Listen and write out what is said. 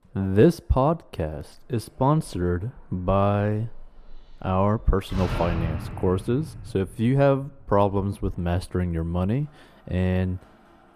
This podcast is sponsored by our personal finance courses. So, if you have problems with mastering your money and